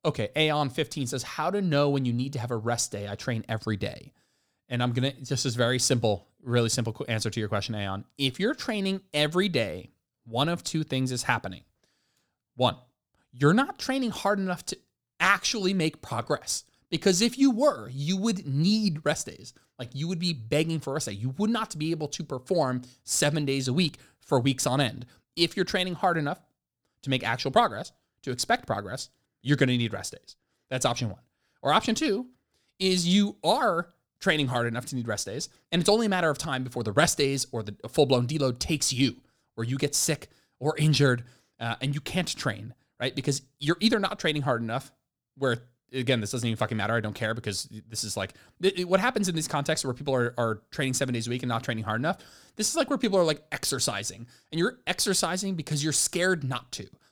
okay aon 15 says how to know when you need to have a rest day i train every day and i'm gonna just this is very simple really simple answer to your question aon if you're training every day one of two things is happening one you're not training hard enough to actually make progress because if you were, you would need rest days. Like you would be begging for a rest day. You would not be able to perform seven days a week for weeks on end. If you're training hard enough to make actual progress, to expect progress, you're gonna need rest days. That's option one. Or option two is you are training hard enough to need rest days, and it's only a matter of time before the rest days or the full blown deload takes you, or you get sick or injured uh, and you can't train, right? Because you're either not training hard enough where again this doesn't even fucking matter i don't care because this is like it, it, what happens in these contexts where people are, are training seven days a week and not training hard enough this is like where people are like exercising and you're exercising because you're scared not to